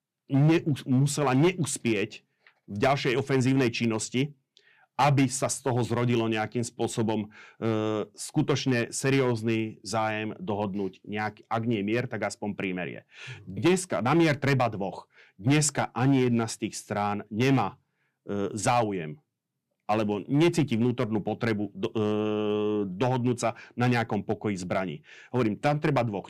neus, musela neuspieť v ďalšej ofenzívnej činnosti, aby sa z toho zrodilo nejakým spôsobom e, skutočne seriózny zájem dohodnúť nejaký, ak nie mier, tak aspoň prímerie. Dneska, na mier treba dvoch, dneska ani jedna z tých strán nemá e, záujem, alebo necíti vnútornú potrebu do, e, dohodnúť sa na nejakom pokoji zbraní. Hovorím, tam treba dvoch,